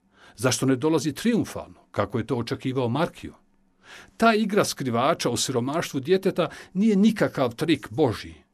Zašto ne dolazi triumfalno, kako je to očekivao Markio? Ta igra skrivača o siromaštvu djeteta nije nikakav trik Boži